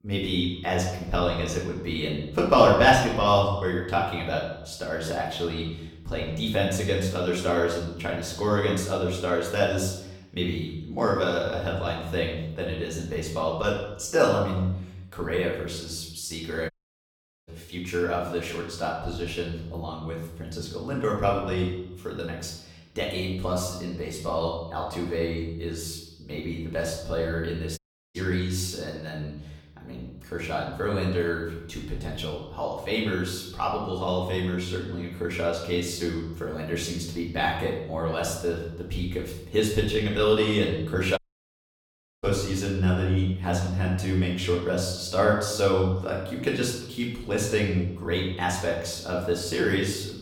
maybe as compelling as it would be in football or basketball, where you're talking about stars actually playing defense against other stars and trying to score against other stars. That is maybe more of a headline thing than it is in baseball. But still, I mean, Correa versus Seager. I future of the shortstop position, along with Francisco Lindor, probably for the next decade plus in baseball. Altuve is maybe the best player in this series, and then I mean Kershaw and Verlander, two potential Hall of Famers, probable Hall of Famers certainly in Kershaw's case, so Verlander seems to be back at more or less the the peak of his pitching ability, and Kershaw postseason now that he hasn't had to make short rest starts. So like you could just keep listing great aspects of this series,